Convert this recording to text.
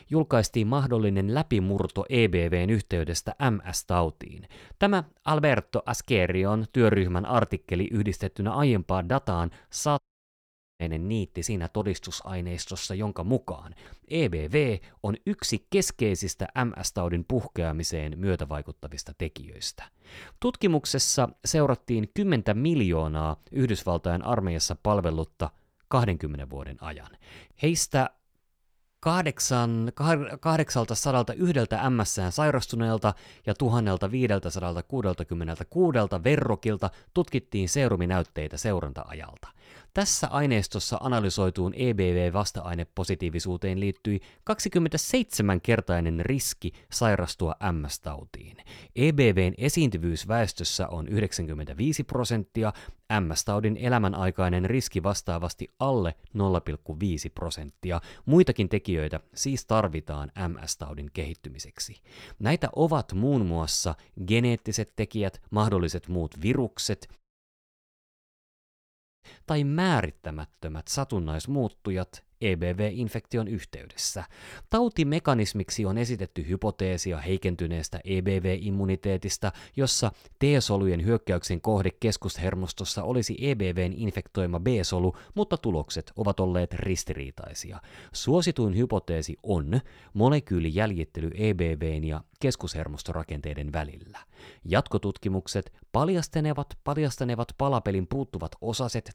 julkaistiin mahdollinen läpimurto EBVn yhteydestä MS-tautiin. Tämä Alberto Asquerion työryhmän artikkeli yhdistettynä aiempaan dataan saattaa viimeinen niitti siinä todistusaineistossa, jonka mukaan EBV on yksi keskeisistä ms MS-taudin puhkeamiseen myötävaikuttavista tekijöistä. Tutkimuksessa seurattiin 10 miljoonaa Yhdysvaltojen armeijassa palvellutta 20 vuoden ajan. Heistä 801 MS-sään sairastuneelta ja 1566 verrokilta tutkittiin seuruminäytteitä seurantaajalta. Tässä aineistossa analysoituun ebv vasta positiivisuuteen liittyy 27-kertainen riski sairastua MS-tautiin. EBVn esiintyvyysväestössä on 95 prosenttia, MS-taudin elämänaikainen riski vastaavasti alle 0,5 prosenttia. Muitakin tekijöitä siis tarvitaan MS-taudin kehittymiseksi. Näitä ovat muun muassa geneettiset tekijät, mahdolliset muut virukset, – tai määrittämättömät satunnaismuuttujat – EBV-infektion yhteydessä. Tautimekanismiksi on esitetty hypoteesia heikentyneestä EBV-immuniteetista, jossa T-solujen hyökkäyksen kohde keskushermostossa olisi ebv infektoima B-solu, mutta tulokset ovat olleet ristiriitaisia. Suosituin hypoteesi on molekyylijäljittely EBVn ja keskushermostorakenteiden välillä. Jatkotutkimukset paljastanevat, paljastanevat palapelin puuttuvat osaset